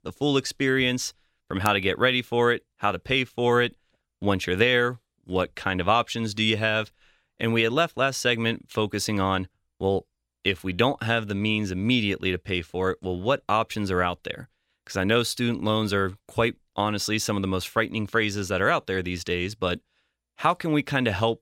the full experience, from how to get ready for it, how to pay for it. Once you're there, what kind of options do you have? And we had left last segment focusing on well, if we don't have the means immediately to pay for it, well, what options are out there? Because I know student loans are quite honestly some of the most frightening phrases that are out there these days, but how can we kind of help